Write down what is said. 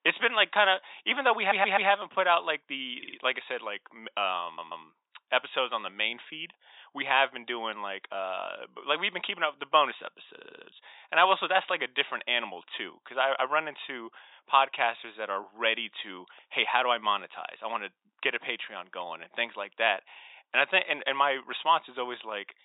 it's been like kind of even though we haven't put out like the like I said, like um Episodes on the main feed. We have been doing like uh like we've been keeping up with the bonus episodes. And I also that's like a different animal too. Cause I, I run into podcasters that are ready to, hey, how do I monetize? I want to get a Patreon going and things like that. And I think and and my response is always like,